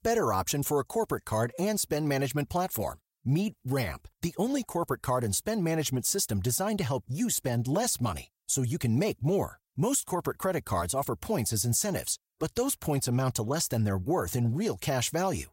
better option for a corporate card and spend management platform. Meet RAMP, the only corporate card and spend management system designed to help you spend less money so you can make more. Most corporate credit cards offer points as incentives, but those points amount to less than they're worth in real cash value.